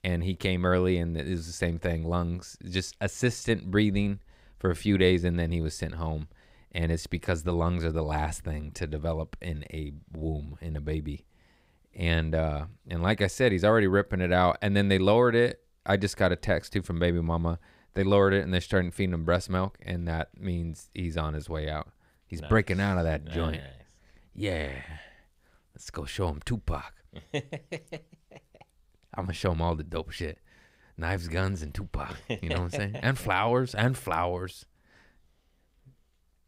and he came early and it was the same thing, lungs just assistant breathing for a few days and then he was sent home. And it's because the lungs are the last thing to develop in a womb in a baby. And uh, and like I said, he's already ripping it out and then they lowered it I just got a text too from baby mama. They lowered it and they're starting feeding him breast milk, and that means he's on his way out. He's nice. breaking out of that nice. joint. Yeah. Let's go show him Tupac. I'm going to show him all the dope shit knives, guns, and Tupac. You know what I'm saying? And flowers, and flowers.